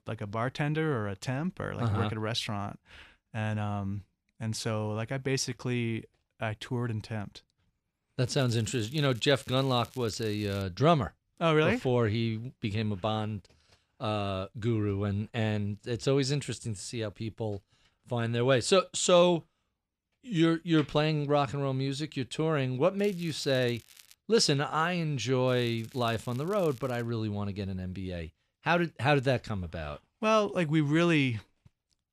like a bartender or a temp or like uh-huh. work at a restaurant, and um, and so like I basically I toured and temped. That sounds interesting. You know, Jeff Gunlock was a uh, drummer. Oh really? Before he became a Bond uh, guru, and and it's always interesting to see how people find their way. So so. You're you're playing rock and roll music. You're touring. What made you say, "Listen, I enjoy life on the road, but I really want to get an MBA"? How did how did that come about? Well, like we really